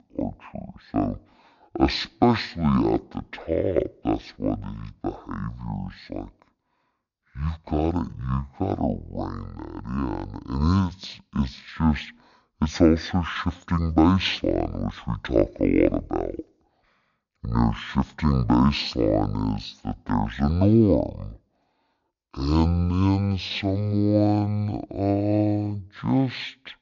are true so especially at the top that's why these behaviors like you've got to, you've got to rein that in and it's, it's just it's also shifting baseline which we talk a lot about you know, shifting baseline is that there's a norm. And then someone uh, just